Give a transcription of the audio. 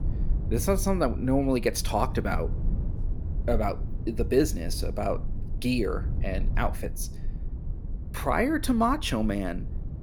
this is not something that normally gets talked about about the business about gear and outfits prior to macho man